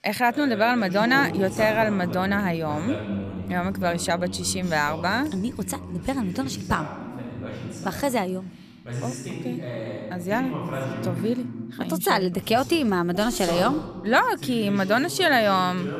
החלטנו לדבר על מדונה, יותר על מדונה היום. היום היא כבר אישה בת 64. אני רוצה לדבר על מדונה של פעם. ואחרי זה היום. או, oh, אוקיי. Okay. אז יאללה, זה תובילי. את רוצה, לדכא אותי עם המדונה של היום? לא, כי מדונה של היום,